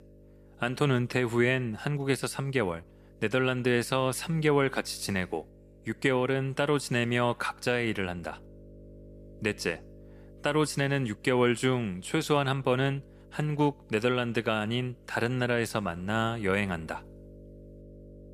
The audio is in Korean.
안톤 은퇴 후엔 한국에서 3개월, 네덜란드에서 3개월 같이 지내고, 6개월은 따로 지내며 각자의 일을 한다. 넷째, 따로 지내는 6개월 중 최소한 한 번은 한국, 네덜란드가 아닌 다른 나라에서 만나 여행한다.